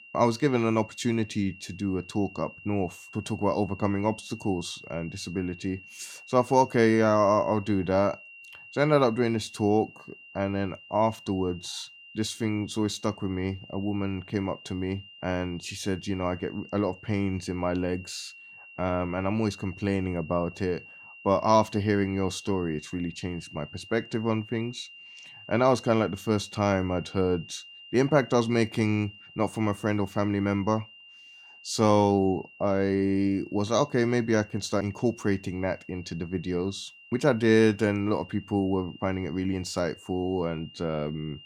I was given an opportunity to do a talk up north to talk about overcoming obstacles and disability, so I thought, okay, yeah I'll, I'll do that. So I ended up doing this talk, and then afterwards, this thing always stuck with me. A woman came up to me. And she said, You know, I get a lot of pains in my legs um, and I'm always complaining about it. But after hearing your story, it's really changed my perspective on things. And that was kind of like the first time I'd heard the impact I was making, not from a friend or family member. So I was like, Okay, maybe I can start incorporating that into the videos, which I did. And a lot of people were finding it really insightful and um,